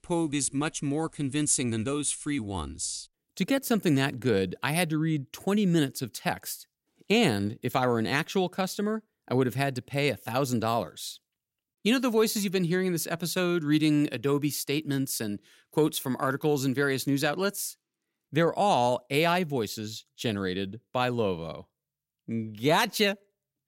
Pogue is much more convincing than those free ones. To get something that good, I had to read 20 minutes of text. And if I were an actual customer, I would have had to pay $1,000. You know the voices you've been hearing in this episode, reading Adobe statements and quotes from articles in various news outlets? They're all AI voices generated by Lovo. Gotcha.